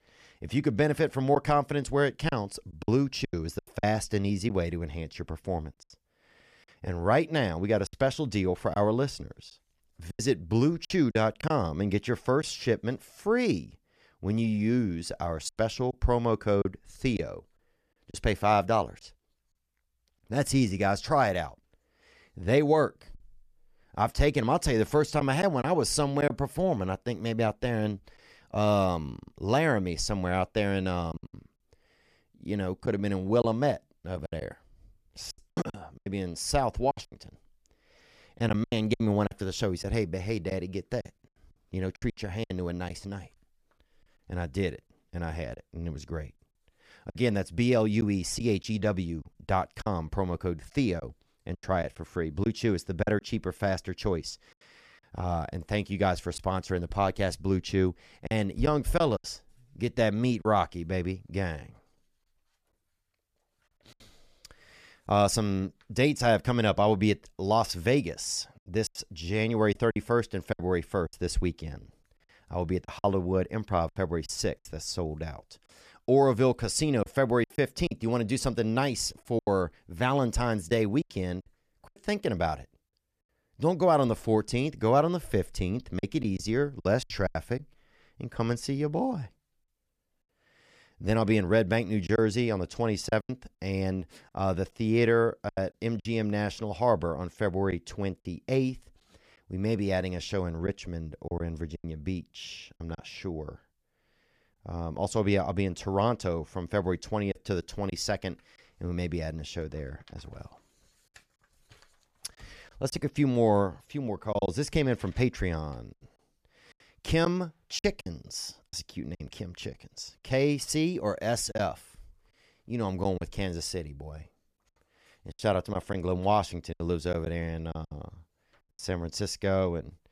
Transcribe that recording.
If you could benefit from more confidence where it counts, blue chew is the fast and easy way to enhance your performance. And right now we got a special deal for our listeners visit bluechew.com and get your first shipment free when you use our special promo code theo just pay five dollars that's easy guys try it out they work i've taken them i'll tell you the first time i had one i was somewhere performing i think maybe out there in um, laramie somewhere out there in um, you know could have been in willamette over there maybe in south washington and a man gave me one after the show. He said, hey, but hey, daddy, get that. You know, treat your hand to a nice night." And I did it. And I had it. And it was great. Again, that's B-L-U-E-C-H-E-W dot com. Promo code Theo. And try it for free. Blue Chew is the better, cheaper, faster choice. Uh, and thank you guys for sponsoring the podcast, Blue Chew. And young fellas, get that meat rocky, baby. Gang. Uh, some dates I have coming up. I will be at Las Vegas this January 31st and February 1st this weekend. I will be at the Hollywood Improv February 6th. That's sold out. Oroville Casino February 15th. You want to do something nice for Valentine's Day weekend? Quit thinking about it. Don't go out on the 14th. Go out on the 15th. Make it easier, less traffic, and come and see your boy. Then I'll be in Red Bank, New Jersey, on the 27th, and uh, the theater at MGM National Harbor on February 28th. We may be adding a show in Richmond or in Virginia Beach. I'm not sure. Um, also, I'll be, I'll be in Toronto from February 20th to the 22nd, and we may be adding a show there as well. Let's take a few more, a few more calls. This came in from Patreon. Kim Chickens—that's a cute name. Kim Chickens, KC or SF? You know I'm going with Kansas City, boy. And shout out to my friend Glenn Washington who lives over there in uh, in San Francisco. And